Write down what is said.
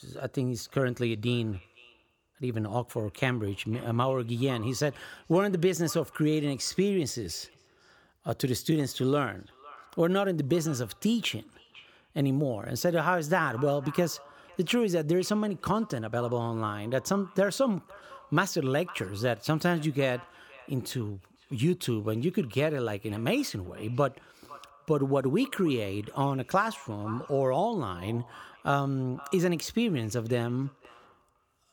i think he's currently a dean even Oxford or Cambridge, maurer Guillen, he said, we're in the business of creating experiences uh, to the students to learn. We're not in the business of teaching anymore. And said, well, how is that? Well, because the truth is that there is so many content available online that some there are some master lectures that sometimes you get into YouTube and you could get it like an amazing way. But but what we create on a classroom or online um, is an experience of them.